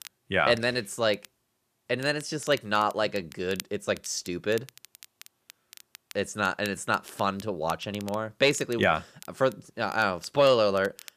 yeah. And then it's like, and then it's just like, not like a good, it's like stupid. It's not, and it's not fun to watch anymore. Basically. Yeah. For, I oh, spoiler alert.